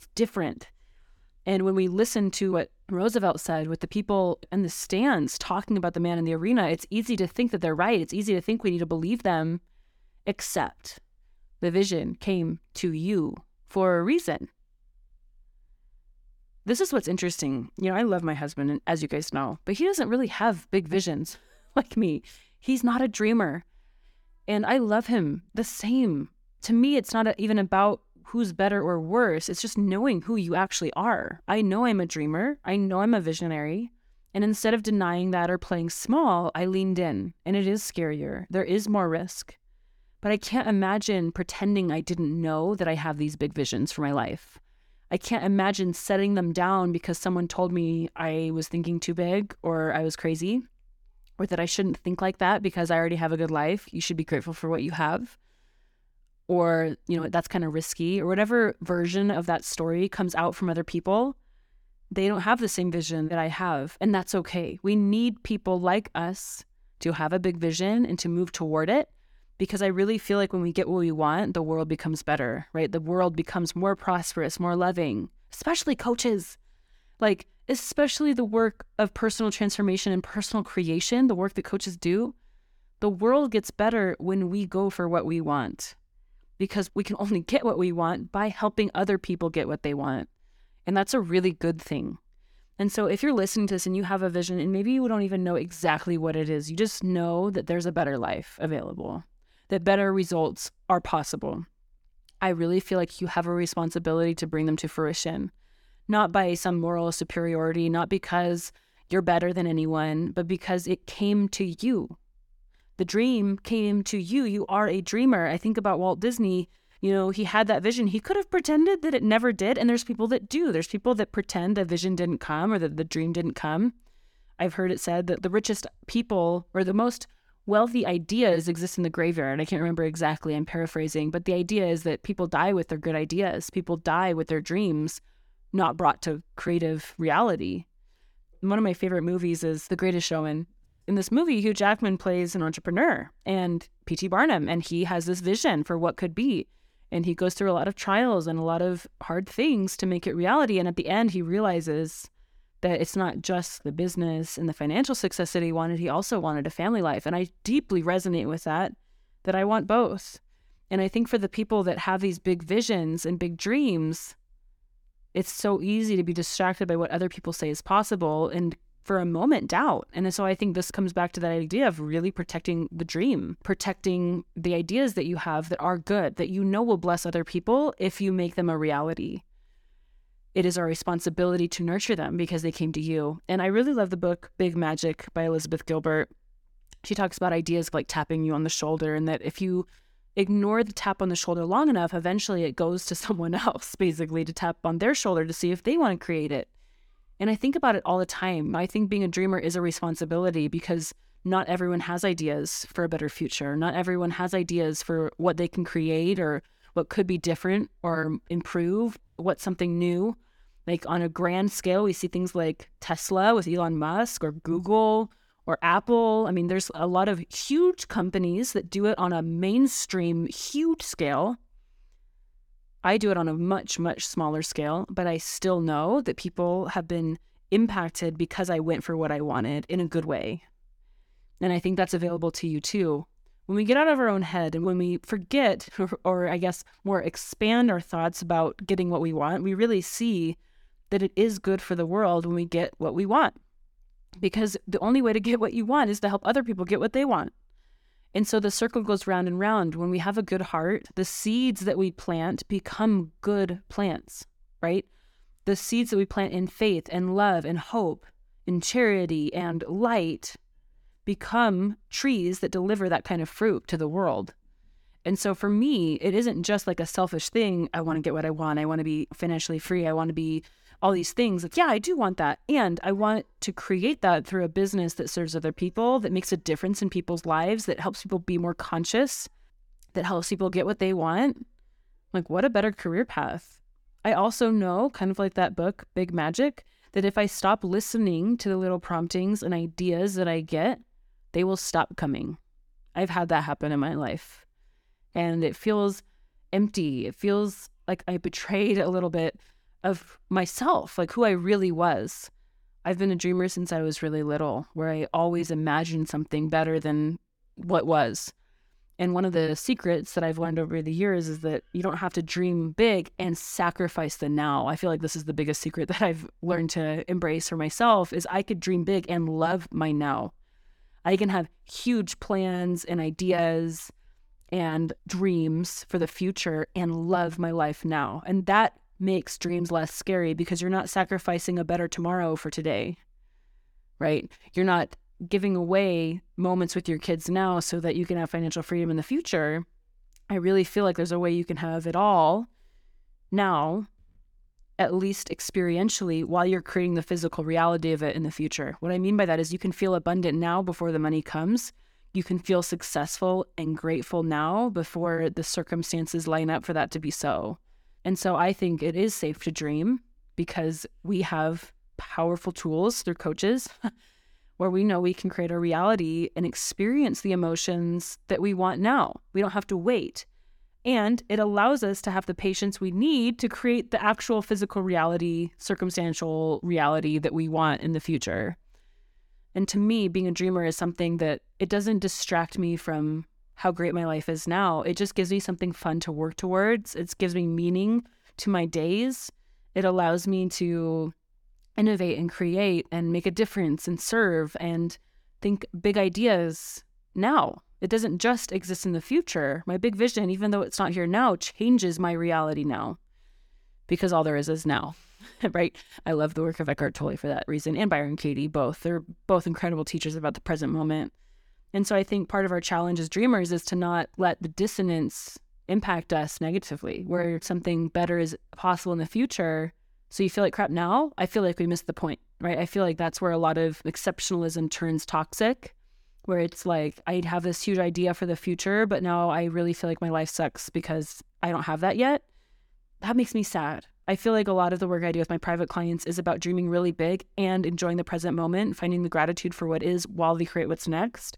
different and when we listen to what roosevelt said with the people in the stands talking about the man in the arena it's easy to think that they're right it's easy to think we need to believe them except the vision came to you for a reason this is what's interesting you know i love my husband and as you guys know but he doesn't really have big visions like me he's not a dreamer and i love him the same to me it's not even about Who's better or worse? It's just knowing who you actually are. I know I'm a dreamer. I know I'm a visionary. And instead of denying that or playing small, I leaned in. And it is scarier. There is more risk. But I can't imagine pretending I didn't know that I have these big visions for my life. I can't imagine setting them down because someone told me I was thinking too big or I was crazy or that I shouldn't think like that because I already have a good life. You should be grateful for what you have. Or you know, that's kind of risky, or whatever version of that story comes out from other people, they don't have the same vision that I have, and that's okay. We need people like us to have a big vision and to move toward it because I really feel like when we get what we want, the world becomes better, right? The world becomes more prosperous, more loving, especially coaches. Like especially the work of personal transformation and personal creation, the work that coaches do, the world gets better when we go for what we want. Because we can only get what we want by helping other people get what they want. And that's a really good thing. And so, if you're listening to this and you have a vision, and maybe you don't even know exactly what it is, you just know that there's a better life available, that better results are possible. I really feel like you have a responsibility to bring them to fruition, not by some moral superiority, not because you're better than anyone, but because it came to you. The dream came to you. You are a dreamer. I think about Walt Disney. You know, he had that vision. He could have pretended that it never did. And there's people that do. There's people that pretend the vision didn't come or that the dream didn't come. I've heard it said that the richest people or the most wealthy ideas exist in the graveyard. I can't remember exactly. I'm paraphrasing. But the idea is that people die with their good ideas, people die with their dreams not brought to creative reality. And one of my favorite movies is The Greatest Showman. In this movie, Hugh Jackman plays an entrepreneur and P.T. Barnum, and he has this vision for what could be. And he goes through a lot of trials and a lot of hard things to make it reality. And at the end, he realizes that it's not just the business and the financial success that he wanted, he also wanted a family life. And I deeply resonate with that, that I want both. And I think for the people that have these big visions and big dreams, it's so easy to be distracted by what other people say is possible and. For a moment, doubt. And so I think this comes back to that idea of really protecting the dream, protecting the ideas that you have that are good, that you know will bless other people if you make them a reality. It is our responsibility to nurture them because they came to you. And I really love the book Big Magic by Elizabeth Gilbert. She talks about ideas like tapping you on the shoulder, and that if you ignore the tap on the shoulder long enough, eventually it goes to someone else, basically, to tap on their shoulder to see if they want to create it. And I think about it all the time. I think being a dreamer is a responsibility because not everyone has ideas for a better future. Not everyone has ideas for what they can create or what could be different or improve, what's something new. Like on a grand scale, we see things like Tesla with Elon Musk or Google or Apple. I mean, there's a lot of huge companies that do it on a mainstream, huge scale. I do it on a much, much smaller scale, but I still know that people have been impacted because I went for what I wanted in a good way. And I think that's available to you too. When we get out of our own head and when we forget, or I guess more expand our thoughts about getting what we want, we really see that it is good for the world when we get what we want. Because the only way to get what you want is to help other people get what they want. And so the circle goes round and round. When we have a good heart, the seeds that we plant become good plants, right? The seeds that we plant in faith and love and hope and charity and light become trees that deliver that kind of fruit to the world. And so for me, it isn't just like a selfish thing. I want to get what I want. I want to be financially free. I want to be. All these things. Like, yeah, I do want that. And I want to create that through a business that serves other people, that makes a difference in people's lives, that helps people be more conscious, that helps people get what they want. Like, what a better career path. I also know, kind of like that book, Big Magic, that if I stop listening to the little promptings and ideas that I get, they will stop coming. I've had that happen in my life. And it feels empty. It feels like I betrayed a little bit of myself like who i really was i've been a dreamer since i was really little where i always imagined something better than what was and one of the secrets that i've learned over the years is that you don't have to dream big and sacrifice the now i feel like this is the biggest secret that i've learned to embrace for myself is i could dream big and love my now i can have huge plans and ideas and dreams for the future and love my life now and that Makes dreams less scary because you're not sacrificing a better tomorrow for today, right? You're not giving away moments with your kids now so that you can have financial freedom in the future. I really feel like there's a way you can have it all now, at least experientially, while you're creating the physical reality of it in the future. What I mean by that is you can feel abundant now before the money comes, you can feel successful and grateful now before the circumstances line up for that to be so and so i think it is safe to dream because we have powerful tools through coaches where we know we can create a reality and experience the emotions that we want now we don't have to wait and it allows us to have the patience we need to create the actual physical reality circumstantial reality that we want in the future and to me being a dreamer is something that it doesn't distract me from how great my life is now. It just gives me something fun to work towards. It gives me meaning to my days. It allows me to innovate and create and make a difference and serve and think big ideas now. It doesn't just exist in the future. My big vision, even though it's not here now, changes my reality now because all there is is now, right? I love the work of Eckhart Tolle for that reason and Byron Katie, both. They're both incredible teachers about the present moment and so i think part of our challenge as dreamers is to not let the dissonance impact us negatively where something better is possible in the future so you feel like crap now i feel like we missed the point right i feel like that's where a lot of exceptionalism turns toxic where it's like i have this huge idea for the future but now i really feel like my life sucks because i don't have that yet that makes me sad I feel like a lot of the work I do with my private clients is about dreaming really big and enjoying the present moment, finding the gratitude for what is while they create what's next.